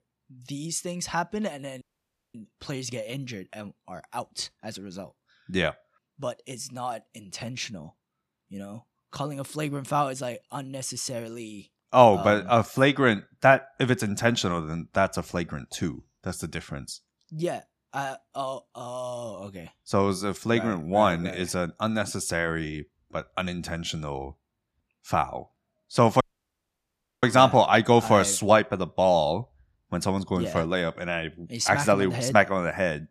these things happen and then players get injured and are out as a result, yeah, but it's not intentional, you know, calling a flagrant foul is like unnecessarily oh, um, but a flagrant that if it's intentional, then that's a flagrant too. That's the difference, yeah. Uh oh oh okay. So a flagrant right, one. Right, right. is an unnecessary but unintentional foul. So for example, yeah, I go for I, a swipe at the ball when someone's going yeah. for a layup, and I exactly. accidentally on smack, smack on the head